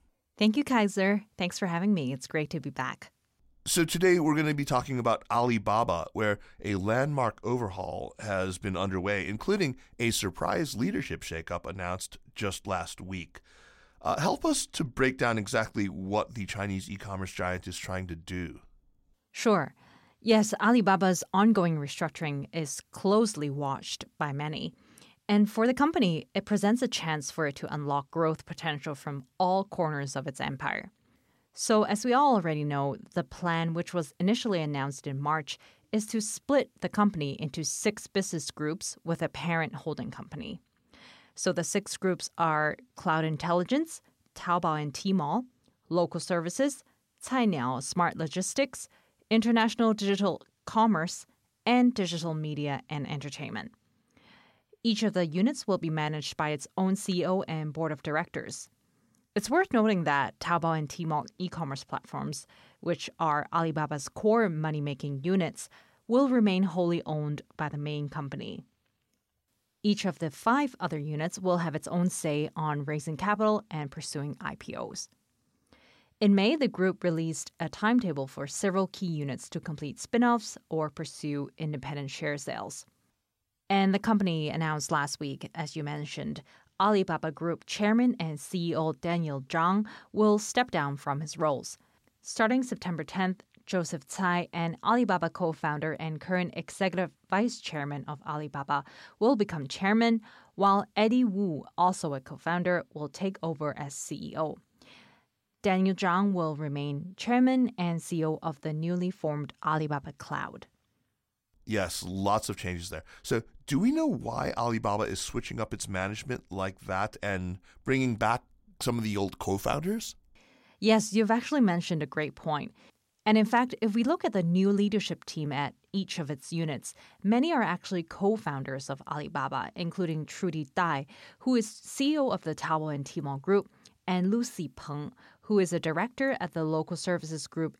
Thank you, Kaiser. Thanks for having me. It's great to be back. So, today we're going to be talking about Alibaba, where a landmark overhaul has been underway, including a surprise leadership shakeup announced just last week. Uh, help us to break down exactly what the Chinese e commerce giant is trying to do. Sure. Yes, Alibaba's ongoing restructuring is closely watched by many. And for the company, it presents a chance for it to unlock growth potential from all corners of its empire. So, as we all already know, the plan, which was initially announced in March, is to split the company into six business groups with a parent holding company. So, the six groups are Cloud Intelligence, Taobao and Tmall, Local Services, niao Smart Logistics, International Digital Commerce, and Digital Media and Entertainment. Each of the units will be managed by its own CEO and board of directors. It's worth noting that Taobao and Tmall e-commerce platforms, which are Alibaba's core money-making units, will remain wholly owned by the main company. Each of the five other units will have its own say on raising capital and pursuing IPOs. In May, the group released a timetable for several key units to complete spin-offs or pursue independent share sales. And the company announced last week, as you mentioned, Alibaba Group Chairman and CEO Daniel Zhang will step down from his roles. Starting September 10th, Joseph Tsai, an Alibaba co founder and current executive vice chairman of Alibaba, will become chairman, while Eddie Wu, also a co founder, will take over as CEO. Daniel Zhang will remain chairman and CEO of the newly formed Alibaba Cloud. Yes, lots of changes there. So, do we know why Alibaba is switching up its management like that and bringing back some of the old co-founders? Yes, you've actually mentioned a great point. And in fact, if we look at the new leadership team at each of its units, many are actually co-founders of Alibaba, including Trudy Dai, who is CEO of the Taobao and Tmall group, and Lucy Peng, who is a director at the Local Services Group